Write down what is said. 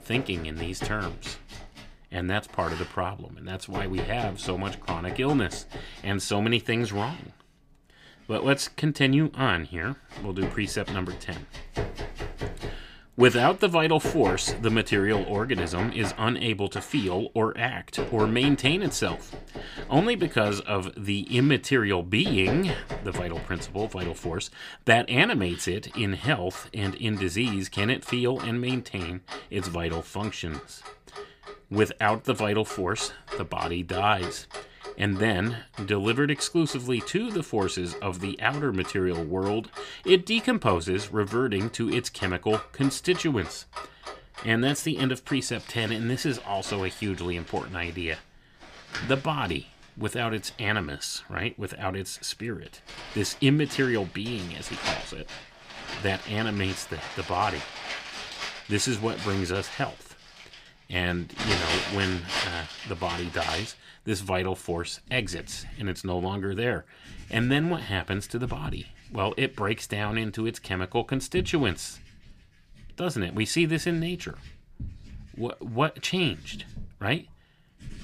thinking in these terms. And that's part of the problem. And that's why we have so much chronic illness and so many things wrong. But let's continue on here. We'll do precept number 10. Without the vital force, the material organism is unable to feel or act or maintain itself. Only because of the immaterial being, the vital principle, vital force, that animates it in health and in disease can it feel and maintain its vital functions. Without the vital force, the body dies. And then, delivered exclusively to the forces of the outer material world, it decomposes, reverting to its chemical constituents. And that's the end of precept 10, and this is also a hugely important idea. The body without its animus, right? Without its spirit, this immaterial being, as he calls it, that animates the, the body, this is what brings us health. And, you know, when uh, the body dies, this vital force exits and it's no longer there. And then what happens to the body? Well, it breaks down into its chemical constituents, doesn't it? We see this in nature. What, what changed, right?